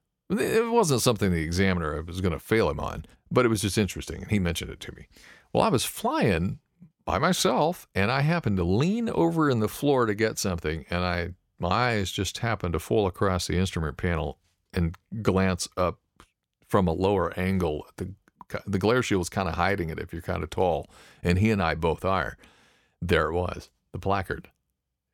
It wasn't something the examiner was going to fail him on, but it was just interesting, and he mentioned it to me. Well, I was flying by myself, and I happened to lean over in the floor to get something, and I. My eyes just happened to fall across the instrument panel and glance up from a lower angle. The, the glare shield was kind of hiding it if you're kind of tall, and he and I both are. There it was, the placard.